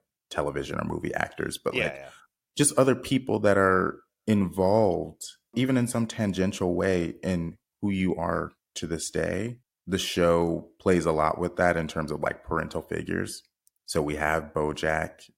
television or movie actors, but yeah, like yeah. just other people that are involved, even in some tangential way, in who you are to this day. The show plays a lot with that in terms of like parental figures. So we have BoJack